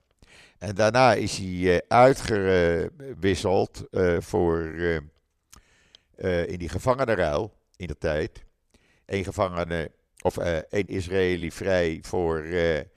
En daarna is hij uh, uitgewisseld uh, voor, uh, uh, in die gevangenenruil in de tijd. Eén gevangene of één uh, Israëli vrij voor, uh,